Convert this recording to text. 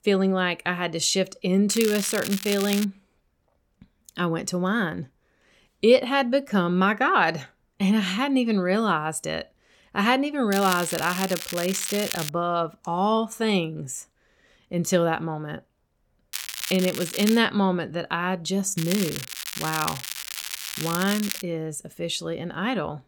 feeling like I had to shift into a certain feeling, I went to wine. It had become my God. and I hadn't even realized it. I hadn't even realized that I had to placed it above all things until that moment. And it was in that moment that I just knew, wow, wine is officially an idol.